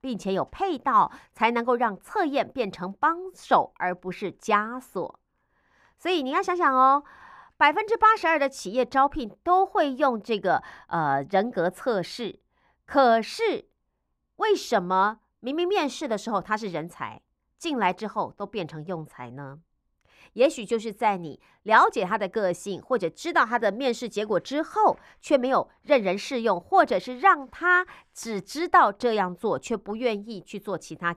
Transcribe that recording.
并且有配套，才能够让测验变成帮手，而不是枷锁。所以，你要想想哦，百分之八十二的企业招聘都会用这个呃人格测试，可是为什么明明面试的时候他是人才？进来之后都变成用才呢？也许就是在你了解他的个性，或者知道他的面试结果之后，却没有任人试用，或者是让他只知道这样做，却不愿意去做其他